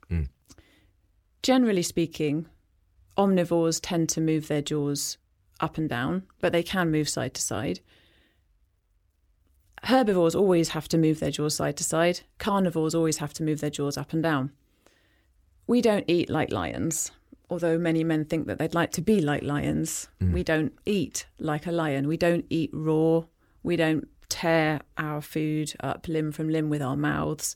Generally speaking, omnivores tend to move their jaws up and down, but they can move side to side. Herbivores always have to move their jaws side to side. Carnivores always have to move their jaws up and down. We don't eat like lions, although many men think that they'd like to be like lions. Mm. We don't eat like a lion. We don't eat raw. We don't tear our food up limb from limb with our mouths.